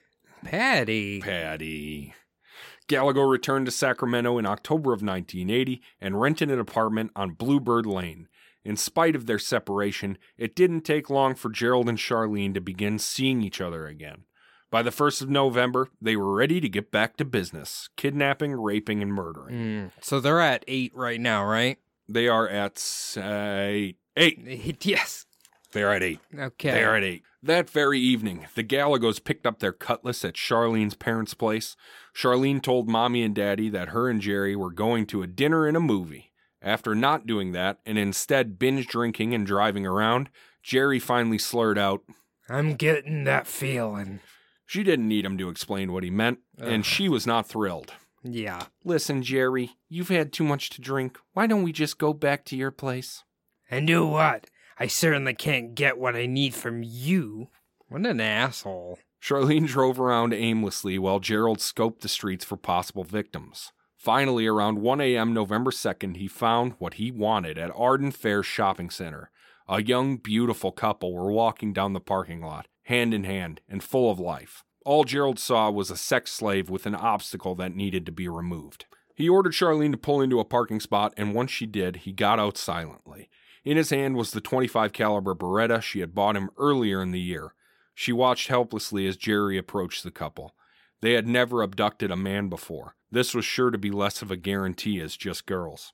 Patty. Patty. Gallagher returned to Sacramento in October of 1980 and rented an apartment on Bluebird Lane. In spite of their separation, it didn't take long for Gerald and Charlene to begin seeing each other again. By the 1st of November, they were ready to get back to business, kidnapping, raping, and murdering. Mm. So they're at eight right now, right? They are at eight. Eight. eight yes. Fair at eight. Okay. Fair at eight. That very evening, the Galagos picked up their cutlass at Charlene's parents' place. Charlene told Mommy and Daddy that her and Jerry were going to a dinner and a movie. After not doing that, and instead binge drinking and driving around, Jerry finally slurred out, I'm getting that feeling. She didn't need him to explain what he meant, Ugh. and she was not thrilled. Yeah. Listen, Jerry, you've had too much to drink. Why don't we just go back to your place? And do what? I certainly can't get what I need from you. What an asshole. Charlene drove around aimlessly while Gerald scoped the streets for possible victims. Finally, around one AM November second, he found what he wanted at Arden Fair Shopping Center. A young, beautiful couple were walking down the parking lot, hand in hand and full of life. All Gerald saw was a sex slave with an obstacle that needed to be removed. He ordered Charlene to pull into a parking spot, and once she did, he got out silently. In his hand was the twenty-five caliber beretta she had bought him earlier in the year. She watched helplessly as Jerry approached the couple. They had never abducted a man before. This was sure to be less of a guarantee as just girls.